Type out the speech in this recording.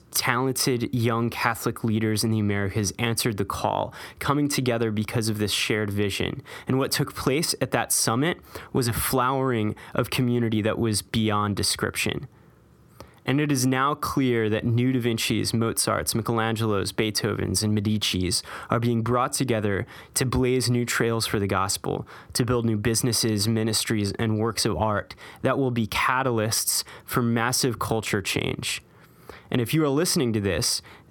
talented young Catholic leaders in the Americas answered the call, coming together because of this shared vision. And what took place at that summit was a flowering of community that was beyond description and it is now clear that new da vincis mozarts michelangelos beethovens and medici's are being brought together to blaze new trails for the gospel to build new businesses ministries and works of art that will be catalysts for massive culture change and if you are listening to this